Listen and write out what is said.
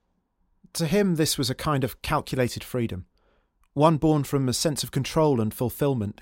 To him, this was a kind of calculated freedom, one born from a sense of control and fulfilment